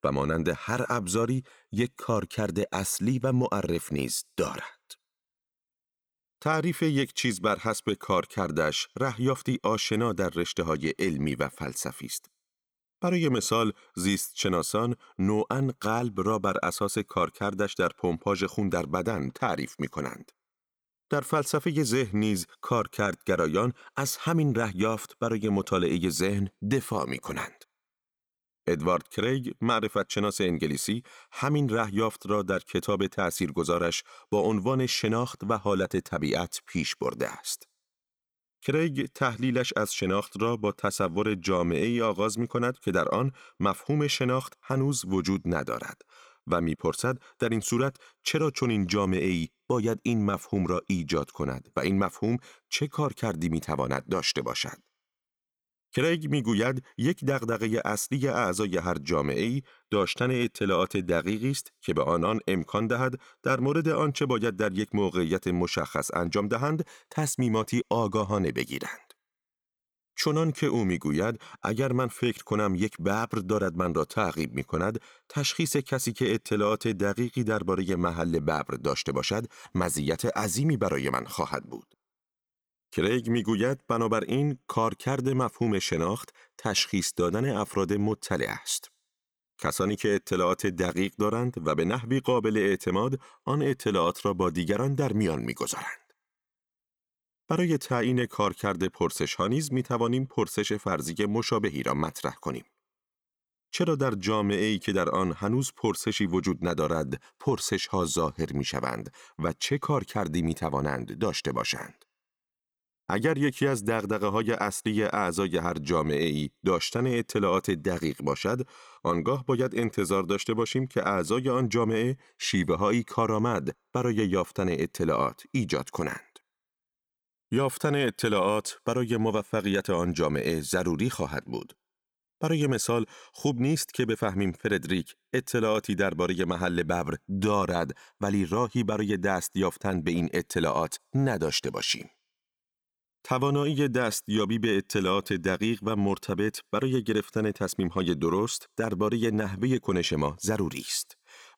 و مانند هر ابزاری یک کارکرد اصلی و معرف نیز دارد. تعریف یک چیز بر حسب کارکردش رهیافتی آشنا در رشته های علمی و فلسفی است. برای مثال زیست شناسان نوعاً قلب را بر اساس کارکردش در پمپاژ خون در بدن تعریف می کنند. در فلسفه ذهن نیز کارکردگرایان از همین ره برای مطالعه ذهن دفاع می کنند. ادوارد کریگ، معرفت شناس انگلیسی، همین ره را در کتاب تأثیر گذارش با عنوان شناخت و حالت طبیعت پیش برده است. کریگ تحلیلش از شناخت را با تصور جامعه ای آغاز می کند که در آن مفهوم شناخت هنوز وجود ندارد و می پرسد در این صورت چرا چون این جامعه ای باید این مفهوم را ایجاد کند و این مفهوم چه کار کردی می تواند داشته باشد. کریگ میگوید یک دقدقه اصلی اعضای هر ای داشتن اطلاعات دقیقی است که به آنان امکان دهد در مورد آنچه باید در یک موقعیت مشخص انجام دهند تصمیماتی آگاهانه بگیرند. چنان که او میگوید اگر من فکر کنم یک ببر دارد من را تعقیب می کند، تشخیص کسی که اطلاعات دقیقی درباره محل ببر داشته باشد مزیت عظیمی برای من خواهد بود. کریگ میگوید بنابراین این کارکرد مفهوم شناخت تشخیص دادن افراد مطلع است. کسانی که اطلاعات دقیق دارند و به نحوی قابل اعتماد آن اطلاعات را با دیگران در میان میگذارند. برای تعیین کارکرد پرسش ها نیز می توانیم پرسش فرضی مشابهی را مطرح کنیم. چرا در جامعه ای که در آن هنوز پرسشی وجود ندارد، پرسش ها ظاهر می شوند و چه کار کردی می توانند داشته باشند؟ اگر یکی از دقدقه های اصلی اعضای هر جامعه ای داشتن اطلاعات دقیق باشد، آنگاه باید انتظار داشته باشیم که اعضای آن جامعه شیوه هایی کارآمد برای یافتن اطلاعات ایجاد کنند. یافتن اطلاعات برای موفقیت آن جامعه ضروری خواهد بود. برای مثال خوب نیست که بفهمیم فردریک اطلاعاتی درباره محل ببر دارد ولی راهی برای دست یافتن به این اطلاعات نداشته باشیم. توانایی دستیابی به اطلاعات دقیق و مرتبط برای گرفتن تصمیم درست درباره نحوه کنش ما ضروری است